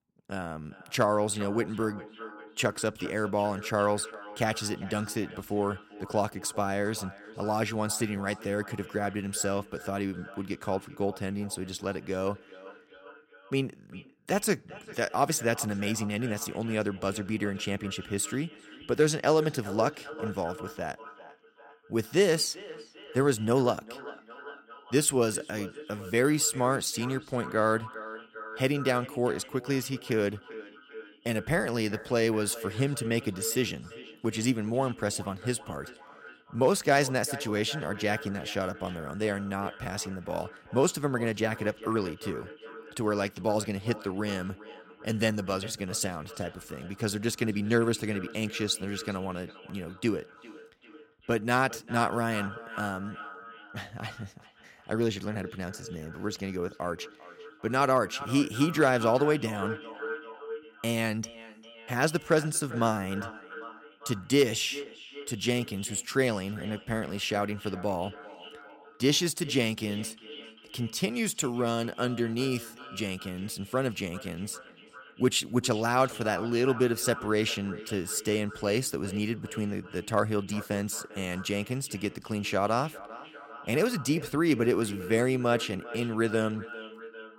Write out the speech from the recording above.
um, Charles, you know, Wittenberg chucks up the air ball and Charles catches it and dunks it before the clock expires. And one sitting right there could have grabbed it himself, but thought he would get called for goaltending. So he just let it go. I mean, that's a, that, obviously that's an amazing ending. That's the only other buzzer beater in championship history, but there's an element of luck involved with that. With this, there was no luck. This was a, a very smart senior point guard heading down court as quickly as he could. And apparently the play was for him to make a decision, which is even more impressive on his part. Most guys in that situation are jacking that shot up on their own. They are not passing the ball. Most of them are going to jack it up early too. To where, like, the ball ball's gonna hit the rim and then the buzzer's gonna sound type of thing, because they're just gonna be nervous, they're gonna be anxious, and they're just gonna wanna you know do it. But not not Ryan. Um I, I really should learn how to pronounce his name, but we're just gonna go with Arch. But not Arch. He he drives all the way down and has the presence of mind to dish to Jenkins, who's trailing and apparently shouting for the ball, dishes to Jenkins continues to run underneath Jenkins in front of Jenkins, which which allowed for that little bit of separation to stay in place that was needed between the the Tar Heel defense and Jenkins to get the clean shot off. And it was a deep three, but it was very much an in rhythm